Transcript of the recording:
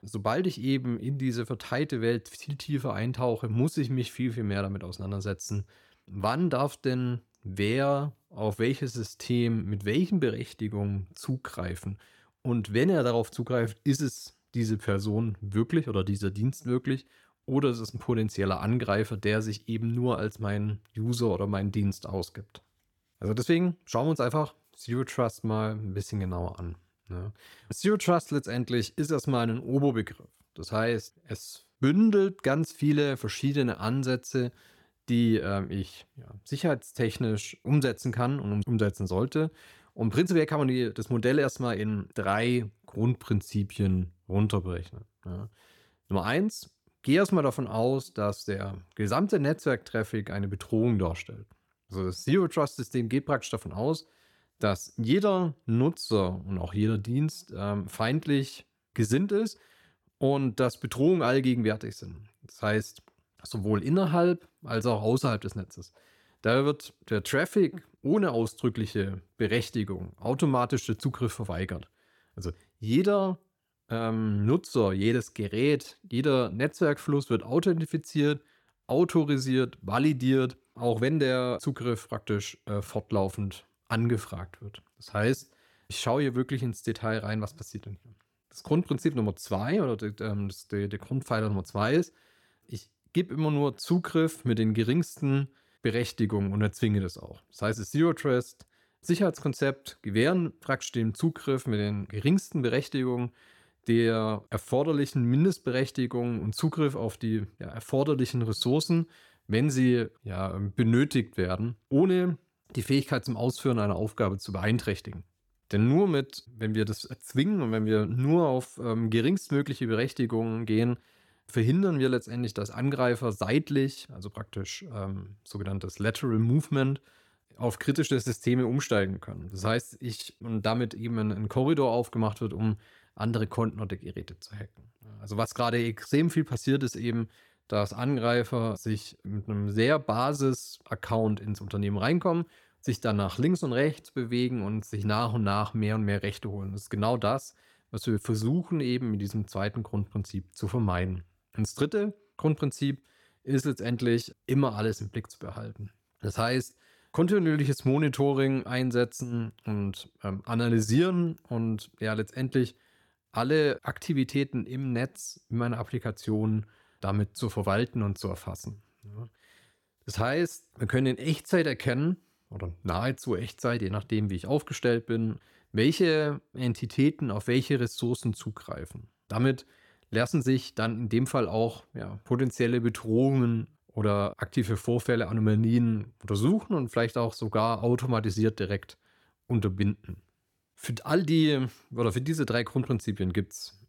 sobald ich eben in diese verteilte Welt viel tiefer eintauche, muss ich mich viel, viel mehr damit auseinandersetzen. Wann darf denn wer auf welches System mit welchen Berechtigungen zugreifen. Und wenn er darauf zugreift, ist es diese Person wirklich oder dieser Dienst wirklich oder ist es ein potenzieller Angreifer, der sich eben nur als mein User oder mein Dienst ausgibt. Also deswegen schauen wir uns einfach Zero Trust mal ein bisschen genauer an. Ja. Zero Trust letztendlich ist erstmal ein Oberbegriff. Das heißt, es bündelt ganz viele verschiedene Ansätze. Die äh, ich ja, sicherheitstechnisch umsetzen kann und umsetzen sollte. Und prinzipiell kann man das Modell erstmal in drei Grundprinzipien runterbrechen. Ja. Nummer eins, gehe erstmal davon aus, dass der gesamte Netzwerktraffic eine Bedrohung darstellt. Also das Zero Trust System geht praktisch davon aus, dass jeder Nutzer und auch jeder Dienst äh, feindlich gesinnt ist und dass Bedrohungen allgegenwärtig sind. Das heißt, sowohl innerhalb als auch außerhalb des Netzes. Da wird der Traffic ohne ausdrückliche Berechtigung automatisch der Zugriff verweigert. Also jeder ähm, Nutzer, jedes Gerät, jeder Netzwerkfluss wird authentifiziert, autorisiert, validiert, auch wenn der Zugriff praktisch äh, fortlaufend angefragt wird. Das heißt, ich schaue hier wirklich ins Detail rein, was passiert denn hier? Das Grundprinzip Nummer zwei oder der äh, Grundpfeiler Nummer zwei ist, Gib immer nur Zugriff mit den geringsten Berechtigungen und erzwinge das auch. Das heißt, es ist Zero Trust-Sicherheitskonzept gewähren praktisch den Zugriff mit den geringsten Berechtigungen der erforderlichen Mindestberechtigung und Zugriff auf die ja, erforderlichen Ressourcen, wenn sie ja, benötigt werden, ohne die Fähigkeit zum Ausführen einer Aufgabe zu beeinträchtigen. Denn nur mit, wenn wir das erzwingen und wenn wir nur auf ähm, geringstmögliche Berechtigungen gehen, Verhindern wir letztendlich, dass Angreifer seitlich, also praktisch ähm, sogenanntes Lateral Movement, auf kritische Systeme umsteigen können. Das heißt, ich und damit eben ein, ein Korridor aufgemacht wird, um andere Konten oder Geräte zu hacken. Also, was gerade extrem viel passiert, ist eben, dass Angreifer sich mit einem sehr Basis-Account ins Unternehmen reinkommen, sich dann nach links und rechts bewegen und sich nach und nach mehr und mehr Rechte holen. Das ist genau das, was wir versuchen, eben mit diesem zweiten Grundprinzip zu vermeiden. Das dritte Grundprinzip ist letztendlich, immer alles im Blick zu behalten. Das heißt, kontinuierliches Monitoring einsetzen und ähm, analysieren und ja, letztendlich alle Aktivitäten im Netz, in meiner Applikation damit zu verwalten und zu erfassen. Das heißt, wir können in Echtzeit erkennen oder nahezu Echtzeit, je nachdem, wie ich aufgestellt bin, welche Entitäten auf welche Ressourcen zugreifen. Damit Lassen sich dann in dem Fall auch potenzielle Bedrohungen oder aktive Vorfälle, Anomalien untersuchen und vielleicht auch sogar automatisiert direkt unterbinden. Für all die oder für diese drei Grundprinzipien gibt es